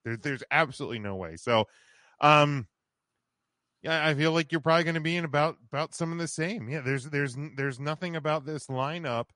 There, there's absolutely no way. So, um, yeah, I feel like you're probably going to be in about about some of the same. Yeah, there's there's there's nothing about this lineup.